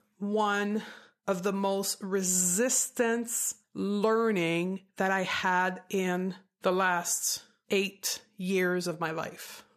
one of the most resistance learning that i had in the last 8 years of my life